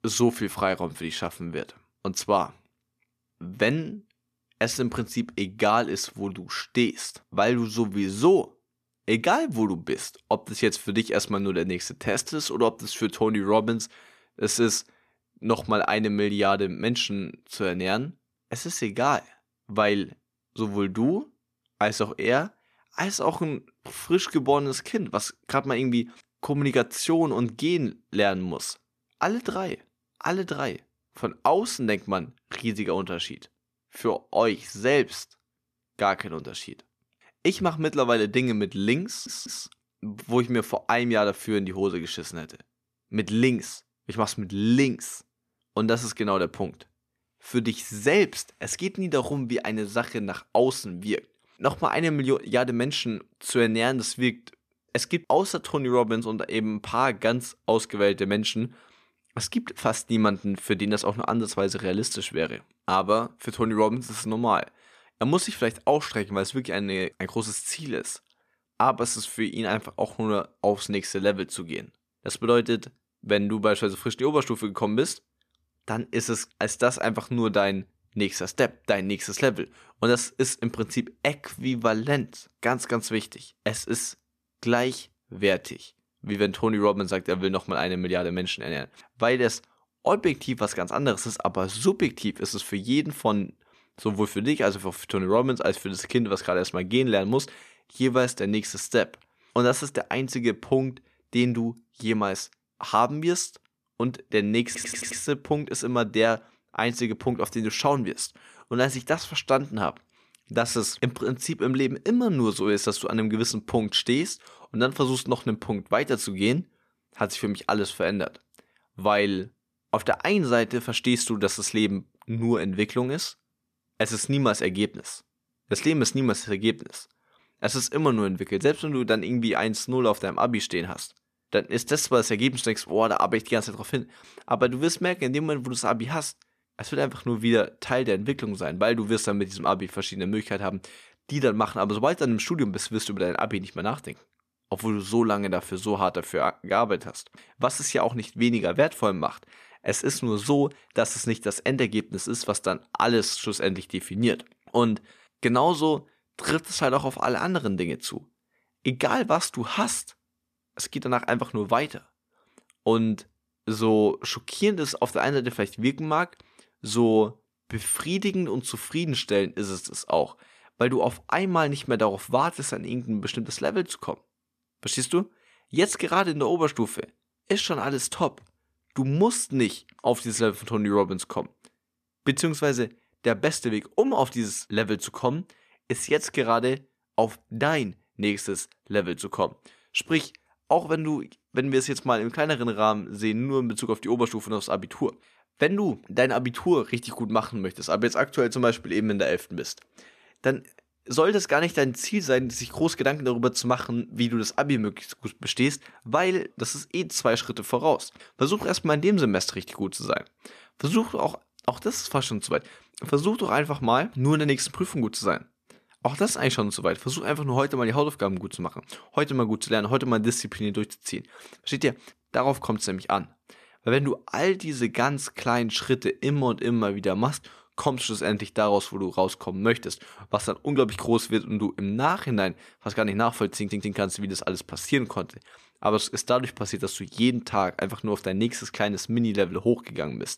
so viel Freiraum für dich schaffen wird. Und zwar, wenn es im Prinzip egal ist, wo du stehst, weil du sowieso, egal wo du bist, ob das jetzt für dich erstmal nur der nächste Test ist oder ob das für Tony Robbins es ist, nochmal eine Milliarde Menschen zu ernähren, es ist egal, weil sowohl du als auch er, als auch ein frisch geborenes Kind, was gerade mal irgendwie Kommunikation und gehen lernen muss. Alle drei, alle drei. Von außen denkt man riesiger Unterschied. Für euch selbst gar kein Unterschied. Ich mache mittlerweile Dinge mit links, wo ich mir vor einem Jahr dafür in die Hose geschissen hätte. Mit links, ich mach's mit links und das ist genau der Punkt. Für dich selbst, es geht nie darum, wie eine Sache nach außen wirkt. Nochmal mal eine Milliarde Menschen zu ernähren, das wirkt. Es gibt außer Tony Robbins und eben ein paar ganz ausgewählte Menschen, es gibt fast niemanden, für den das auch nur ansatzweise realistisch wäre. Aber für Tony Robbins ist es normal. Er muss sich vielleicht ausstrecken, weil es wirklich eine, ein großes Ziel ist. Aber es ist für ihn einfach auch nur aufs nächste Level zu gehen. Das bedeutet, wenn du beispielsweise frisch die Oberstufe gekommen bist, dann ist es als das einfach nur dein Nächster Step, dein nächstes Level. Und das ist im Prinzip äquivalent. Ganz, ganz wichtig. Es ist gleichwertig. Wie wenn Tony Robbins sagt, er will nochmal eine Milliarde Menschen ernähren. Weil das objektiv was ganz anderes ist, aber subjektiv ist es für jeden von, sowohl für dich, also für Tony Robbins, als für das Kind, was gerade erstmal gehen lernen muss, jeweils der nächste Step. Und das ist der einzige Punkt, den du jemals haben wirst. Und der nächste Punkt ist immer der, Einzige Punkt, auf den du schauen wirst. Und als ich das verstanden habe, dass es im Prinzip im Leben immer nur so ist, dass du an einem gewissen Punkt stehst und dann versuchst, noch einen Punkt weiterzugehen, hat sich für mich alles verändert. Weil auf der einen Seite verstehst du, dass das Leben nur Entwicklung ist. Es ist niemals Ergebnis. Das Leben ist niemals Ergebnis. Es ist immer nur entwickelt. Selbst wenn du dann irgendwie 1-0 auf deinem Abi stehen hast, dann ist das zwar das Ergebnis, du denkst du, oh, da arbeite ich die ganze Zeit drauf hin. Aber du wirst merken, in dem Moment, wo du das Abi hast, es wird einfach nur wieder Teil der Entwicklung sein, weil du wirst dann mit diesem Abi verschiedene Möglichkeiten haben, die dann machen, aber sobald du dann im Studium bist, wirst du über dein Abi nicht mehr nachdenken. Obwohl du so lange dafür, so hart dafür gearbeitet hast. Was es ja auch nicht weniger wertvoll macht. Es ist nur so, dass es nicht das Endergebnis ist, was dann alles schlussendlich definiert. Und genauso trifft es halt auch auf alle anderen Dinge zu. Egal was du hast, es geht danach einfach nur weiter. Und so schockierend es auf der einen Seite vielleicht wirken mag, so befriedigend und zufriedenstellend ist es auch, weil du auf einmal nicht mehr darauf wartest, an irgendein bestimmtes Level zu kommen. Verstehst du? Jetzt gerade in der Oberstufe ist schon alles top. Du musst nicht auf dieses Level von Tony Robbins kommen. Beziehungsweise der beste Weg, um auf dieses Level zu kommen, ist jetzt gerade auf dein nächstes Level zu kommen. Sprich, auch wenn du, wenn wir es jetzt mal im kleineren Rahmen sehen, nur in Bezug auf die Oberstufe und aufs Abitur. Wenn du dein Abitur richtig gut machen möchtest, aber jetzt aktuell zum Beispiel eben in der Elften bist, dann sollte es gar nicht dein Ziel sein, sich groß Gedanken darüber zu machen, wie du das Abi möglichst gut bestehst, weil das ist eh zwei Schritte voraus. Versuch erstmal in dem Semester richtig gut zu sein. Versuch auch, auch das ist fast schon zu weit, versuch doch einfach mal, nur in der nächsten Prüfung gut zu sein. Auch das ist eigentlich schon zu weit. Versuch einfach nur heute mal die Hausaufgaben gut zu machen. Heute mal gut zu lernen, heute mal Disziplin durchzuziehen. Versteht ihr? Darauf kommt es nämlich an. Weil wenn du all diese ganz kleinen Schritte immer und immer wieder machst, kommst du schlussendlich daraus, wo du rauskommen möchtest. Was dann unglaublich groß wird und du im Nachhinein fast gar nicht nachvollziehen kannst, wie das alles passieren konnte. Aber es ist dadurch passiert, dass du jeden Tag einfach nur auf dein nächstes kleines Mini-Level hochgegangen